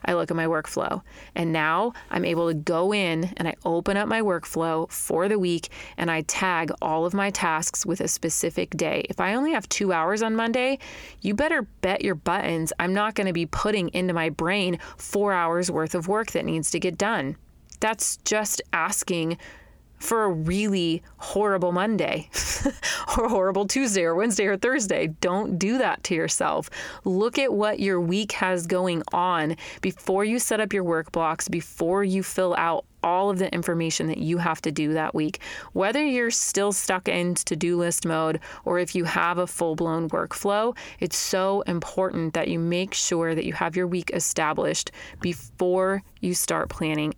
I look at my workflow. And now I'm able to go in and I open up my workflow for the week and I tag all of my tasks with a specific day. If I only have two hours on Monday, you better bet your buttons I'm not going to be putting into my brain four hours worth of work that needs to get done. That's just asking. For a really horrible Monday or a horrible Tuesday or Wednesday or Thursday. Don't do that to yourself. Look at what your week has going on before you set up your work blocks, before you fill out all of the information that you have to do that week. Whether you're still stuck in to do list mode or if you have a full blown workflow, it's so important that you make sure that you have your week established before you start planning